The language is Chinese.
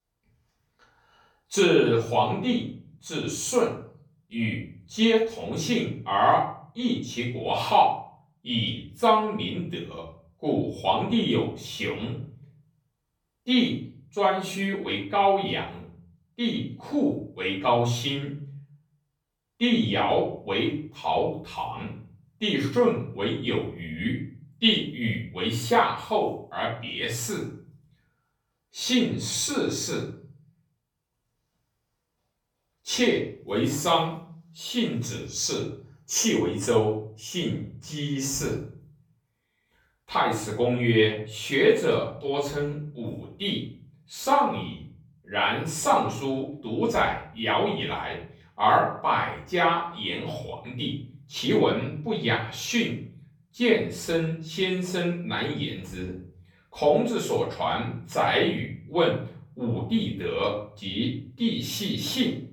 。自皇帝至舜禹。皆同姓而异其国号，以彰明德。故皇帝有熊，帝颛顼为高阳，帝喾为高辛，帝尧为陶唐，帝舜为有虞，帝禹为夏后而别嗣，姓姒氏，妾为商。信子氏，弃为周姓姬氏。太史公曰：学者多称武帝，上矣。然《尚书》独载尧以来，而百家言黄帝，其文不雅驯，见生先生难言之。孔子所传载语，问武帝德及帝系姓。